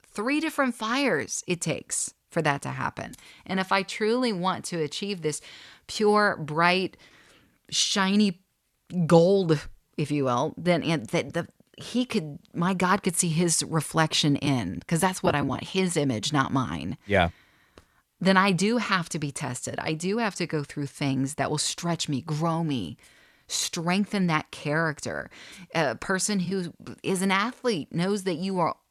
three different fires it takes for that to happen and if i truly want to achieve this pure bright shiny gold if you will then that the he could my god could see his reflection in because that's what i want his image not mine yeah then i do have to be tested i do have to go through things that will stretch me grow me Strengthen that character. A person who is an athlete knows that you are